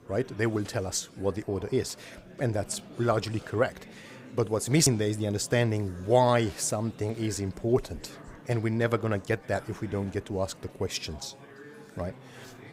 right they will tell us what the order is and that's largely correct but what's missing there is the understanding why something is important and we're never gonna get that if we don't get to ask the questions, right?